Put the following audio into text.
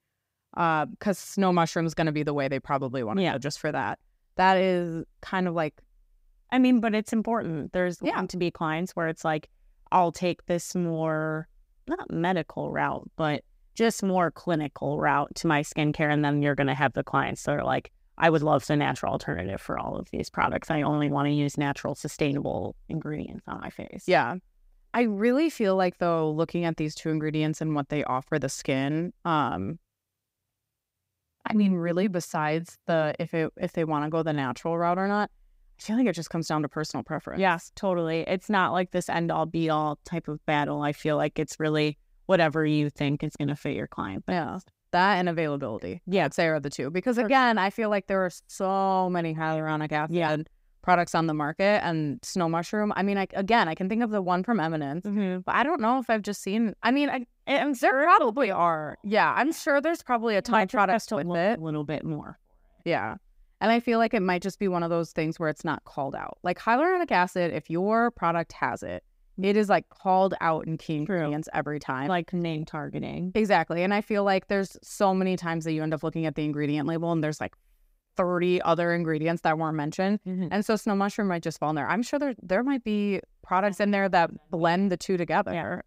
Because uh, snow mushroom is going to be the way they probably want to yeah. go. Just for that, that is kind of like, I mean, but it's important. There's going yeah. to be clients where it's like, I'll take this more not medical route, but just more clinical route to my skincare, and then you're going to have the clients that are like. I would love some natural alternative for all of these products. I only want to use natural, sustainable ingredients on my face, yeah. I really feel like though, looking at these two ingredients and what they offer the skin, um, I mean, really, besides the if it if they want to go the natural route or not, I feel like it just comes down to personal preference, yes, totally. It's not like this end all be all type of battle. I feel like it's really whatever you think is going to fit your client best. Yeah. That and availability. Yeah. i are the two. Because again, I feel like there are so many hyaluronic acid yeah. products on the market and snow mushroom. I mean, I again I can think of the one from Eminence, mm-hmm. but I don't know if I've just seen I mean I and sure. there probably are. Yeah. I'm sure there's probably a ton of with it. A little bit more. It. Yeah. And I feel like it might just be one of those things where it's not called out. Like hyaluronic acid, if your product has it. It is like called out in key ingredients True. every time. Like name targeting. Exactly. And I feel like there's so many times that you end up looking at the ingredient label and there's like 30 other ingredients that weren't mentioned. Mm-hmm. And so Snow Mushroom might just fall in there. I'm sure there there might be products in there that blend the two together yeah.